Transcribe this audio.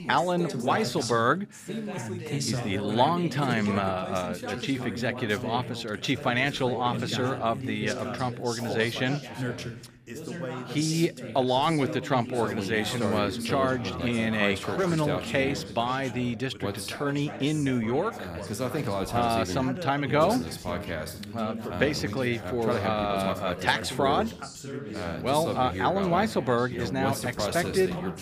alan weisselberg he's the longtime uh, uh, chief executive officer or chief financial officer of the uh, of trump organization he, along with the Trump organization, was charged in a criminal case by the district attorney in New York uh, some time ago, uh, for basically for uh, uh, tax fraud. Well, uh, Alan Weisselberg is now expected